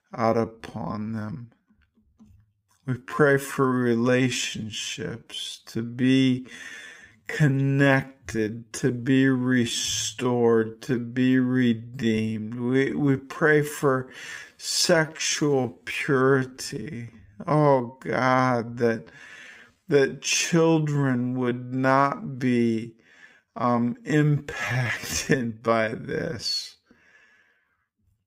out upon them? We pray for relationships to be connected, to be restored, to be redeemed. We, we pray for sexual purity. Oh God, that that children would not be um, impacted by this.